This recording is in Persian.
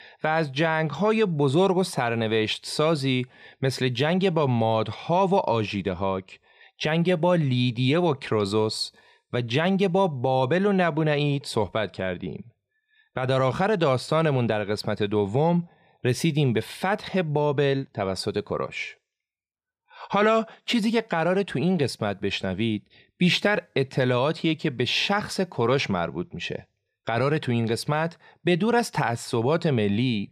و از جنگ های بزرگ و سرنوشت سازی مثل جنگ با مادها و آجیده هاک، جنگ با لیدیه و کروزوس و جنگ با بابل و نبونید صحبت کردیم. و در آخر داستانمون در قسمت دوم، رسیدیم به فتح بابل توسط کروش. حالا چیزی که قراره تو این قسمت بشنوید بیشتر اطلاعاتیه که به شخص کروش مربوط میشه. قراره تو این قسمت به دور از تعصبات ملی